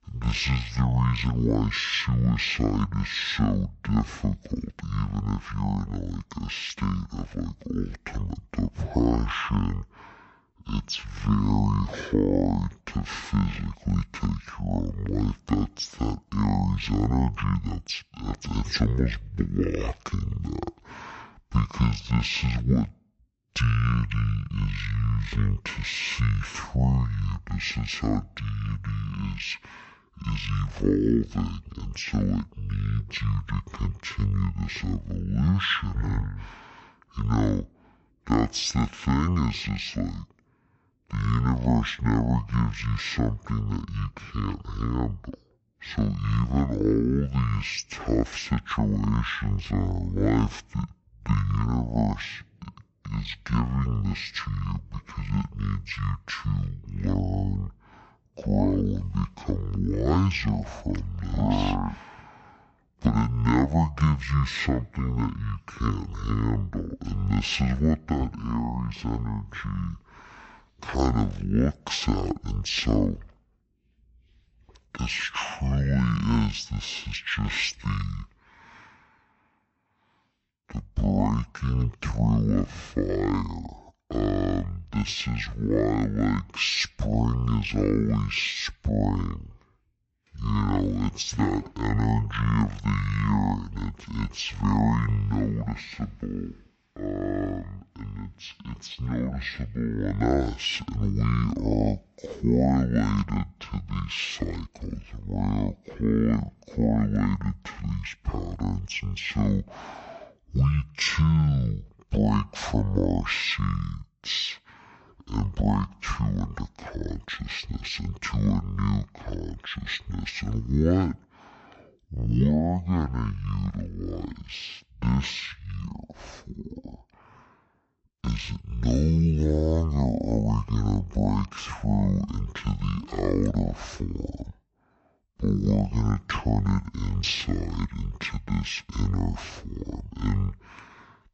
this is the reason why suicide is so difficult even if you're in like a state of like ultimate depression it's very hard to physically take your own life that's that aries energy that's it's almost blocking that because this is what deity is using to see through you this is how deity is is evolving and so it needs you to continue this evolution mm-hmm. and you know that's the thing is it's like the universe never gives you something that you can't handle. So even all of these tough situations in our life, the, the universe is giving this to you because it needs you to learn, grow, and become wiser from this. Right. But it never gives you something that you can't handle, and this is what that Aries energy kind of looks at. And so, this truly is. This is just the the breaking through a fire. Um, this is why like spring is always spring. You know, it's that energy of the year, and it, it's very noticeable, um, and it's it's noticeable in us, and we are correlated to these cycles, and we are co- correlated to these patterns, and so we too break from our seats and break through into consciousness into a new consciousness. And what we're going to utilize this year for is it no longer are we going to break through into the outer form, but we're going to turn it inside into this inner form, and